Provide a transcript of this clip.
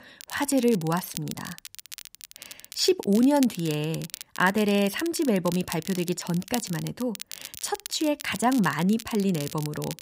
화제를 모았습니다. 15년 뒤에 아델의 3집 앨범이 발표되기 전까지만 해도 첫 주에 가장 많이 팔린 앨범으로